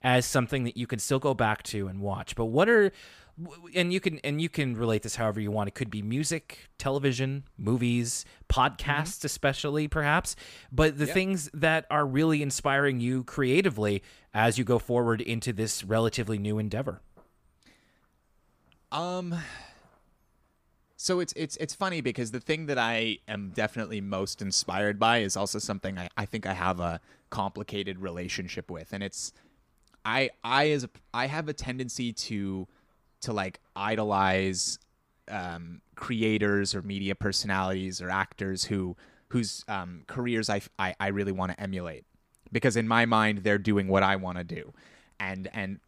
as something that you could still go back to and watch, but what are and you can and you can relate this however you want it could be music television movies podcasts mm-hmm. especially perhaps but the yep. things that are really inspiring you creatively as you go forward into this relatively new endeavor um so it's it's it's funny because the thing that i am definitely most inspired by is also something i, I think i have a complicated relationship with and it's i i as a, i have a tendency to to like idolize um, creators or media personalities or actors who whose um, careers i, I, I really want to emulate because in my mind they're doing what i want to do and and